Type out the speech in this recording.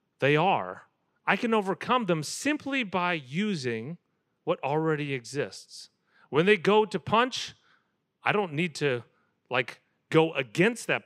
they are i can overcome them simply by using what already exists when they go to punch i don't need to like go against that